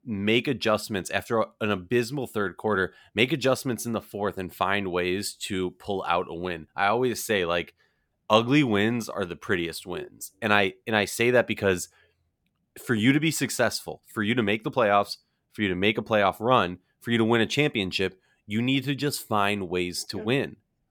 make adjustments after an abysmal third quarter make adjustments in the fourth and find ways to pull out a win i always say like ugly wins are the prettiest wins and i and i say that because for you to be successful, for you to make the playoffs, for you to make a playoff run, for you to win a championship, you need to just find ways to win.